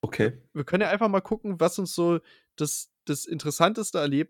Okay. Wir können ja einfach mal gucken, was uns so das, das interessanteste